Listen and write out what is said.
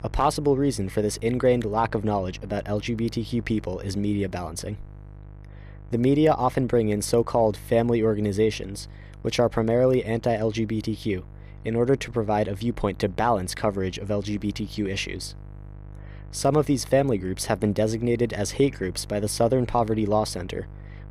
A possible reason for this ingrained lack of knowledge about LGBTQ people is media balancing. The media often bring in so called family organizations, which are primarily anti LGBTQ, in order to provide a viewpoint to balance coverage of LGBTQ issues. Some of these family groups have been designated as hate groups by the Southern Poverty Law Center,